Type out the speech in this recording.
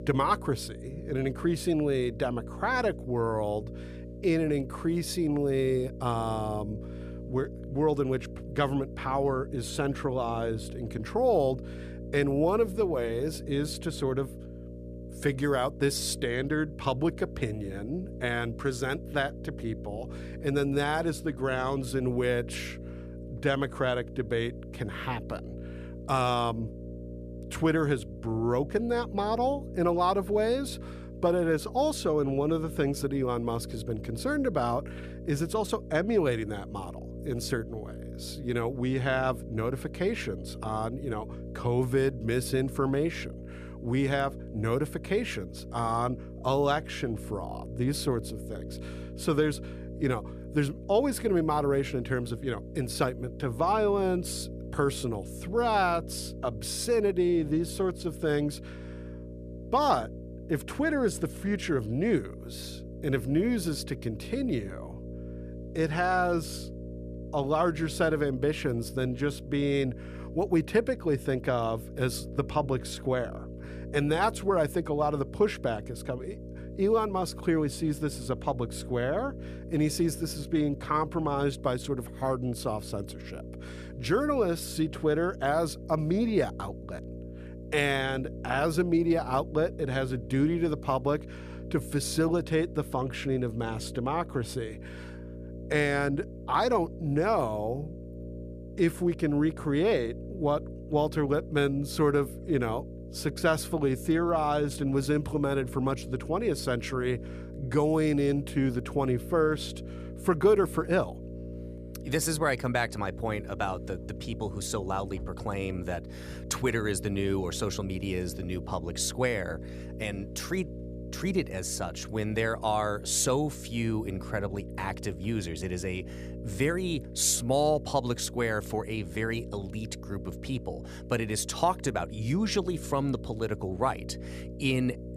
democracy, in an increasingly democratic world, in an increasingly um, where, world in which government power is centralized and controlled. And one of the ways is to sort of figure out this standard public opinion and present that to people. And then that is the grounds in which democratic debate can happen. Um, Twitter has broken that model in a lot of ways, but it is also, and one of the things that Elon Musk has been concerned about is it's also emulating that model in certain ways. You know, we have notifications on, you know, COVID misinformation. We have notifications on election fraud, these sorts of things. So there's, you know, there's always going to be moderation in terms of, you know, incitement to violence. Personal threats, obscenity, these sorts of things. But if Twitter is the future of news, and if news is to continue, it has a larger set of ambitions than just being what we typically think of as the public square. And that's where I think a lot of the pushback is coming. Elon Musk clearly sees this as a public square, and he sees this as being compromised by sort of hard and soft censorship. Journalists see Twitter as a media outlet, and as a media outlet, it has a duty to the public to facilitate the functioning of mass democracy. And I don't know if we can recreate what Walter Lippmann sort of, you know successfully theorized and was implemented for much of the 20th century going into the 21st for good or for ill. This is where I come back to my point about the the people who so loudly proclaim that Twitter is the new or social media is the new public square and treat treat it as such when there are so few incredibly active users. It is a very small public square for a very elite group of people. but it is talked about usually from the political right, in